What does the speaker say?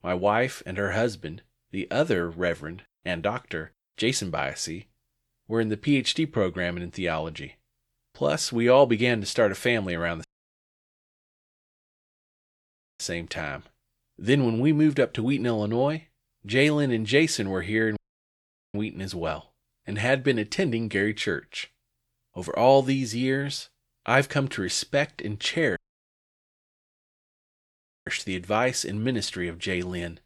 my wife and her husband, the other reverend and doctor, Jason Biasi, were in the Ph.D. program in theology. Plus, we all began to start a family around the same time. Then when we moved up to Wheaton, Illinois, Jay Lynn and Jason were here in Wheaton as well, and had been attending Gary Church. Over all these years, I've come to respect and cherish the advice and ministry of Jay Lynn.